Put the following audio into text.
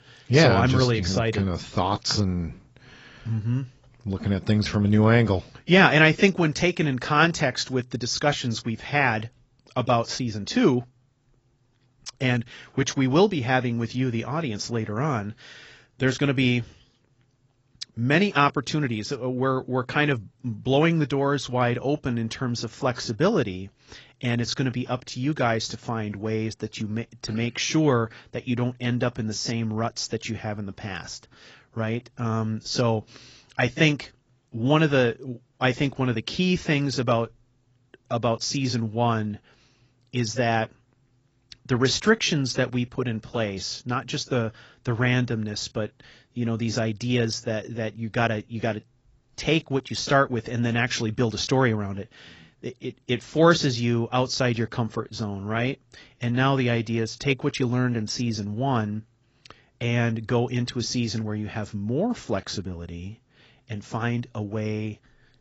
Yeah. So I'm just really excited. kind of thoughts and Mhm. Looking at things from a new angle, yeah, and I think when taken in context with the discussions we've had about season two, and which we will be having with you, the audience later on, there's going to be many opportunities where we're kind of blowing the doors wide open in terms of flexibility, and it's going to be up to you guys to find ways that you may, to make sure that you don't end up in the same ruts that you have in the past, right? Um, so. I think one of the, I think one of the key things about, about season one is that the restrictions that we put in place, not just the, the randomness, but you know, these ideas that, that you gotta, you gotta take what you start with and then actually build a story around it, it, It forces you outside your comfort zone, right? And now the idea is take what you learned in season one and go into a season where you have more flexibility. And find a way